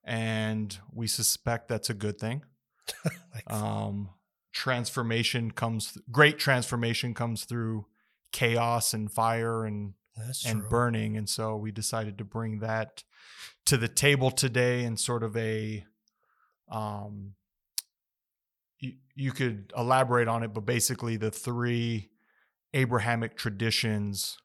And we suspect that's a good thing. um transformation comes, th- great transformation comes through chaos and fire and that's and true. burning and so we decided to bring that to the table today in sort of a um you, you could elaborate on it but basically the three abrahamic traditions